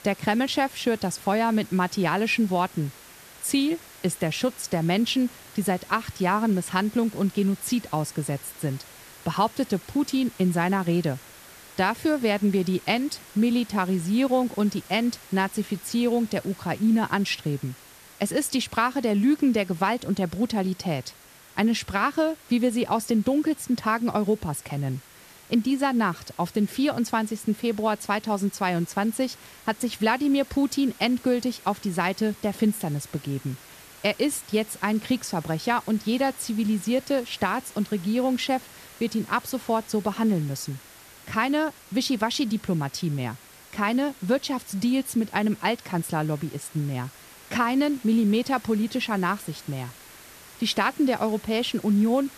Der Kremlchef schürt das Feuer mit materialischen Worten. Ziel ist der Schutz der Menschen, die seit acht Jahren Misshandlung und Genozid ausgesetzt sind, behauptete Putin in seiner Rede. Dafür werden wir die Entmilitarisierung und die Entnazifizierung der Ukraine anstreben. Es ist die Sprache der Lügen, der Gewalt und der Brutalität. Eine Sprache, wie wir sie aus den dunkelsten Tagen Europas kennen. In dieser Nacht, auf den 24. Februar 2022, hat sich Wladimir Putin endgültig auf die Seite der Finsternis begeben. Er ist jetzt ein Kriegsverbrecher und jeder zivilisierte Staats- und Regierungschef wird ihn ab sofort so behandeln müssen. Keine Wischiwaschi Diplomatie mehr. Keine Wirtschaftsdeals mit einem Altkanzlerlobbyisten mehr. Keinen Millimeter politischer Nachsicht mehr. Die Staaten der Europäischen Union